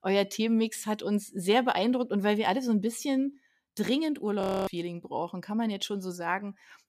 Euer Themenmix hat uns sehr beeindruckt. Und weil wir alle so ein bisschen dringend Urlaubsfeeling brauchen, kann man jetzt schon so sagen,